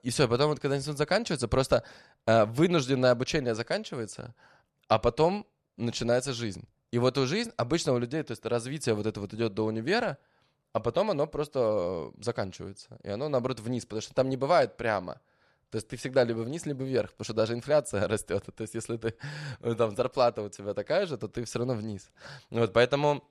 Э, и все, потом вот когда институт заканчивается, просто э, вынужденное обучение заканчивается, а потом начинается жизнь. И вот эту жизнь обычно у людей, то есть развитие вот это вот идет до универа, а потом оно просто заканчивается. И оно, наоборот, вниз, потому что там не бывает прямо. То есть ты всегда либо вниз, либо вверх, потому что даже инфляция растет. То есть если ты, там, зарплата у тебя такая же, то ты все равно вниз. Вот поэтому